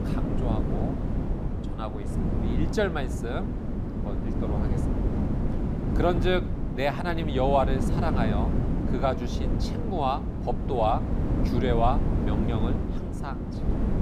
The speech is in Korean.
강조하고 또 전하고 있습니다. 우리 1절 말씀 한번 읽도록 하겠습니다. 그런즉 내 하나님 여호와를 사랑하여 그가 주신 책무와 법도와 규례와 명령을 항상 지키라.